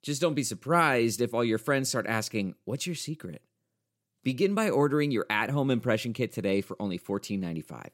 just don't be surprised if all your friends start asking what's your secret begin by ordering your at-home impression kit today for only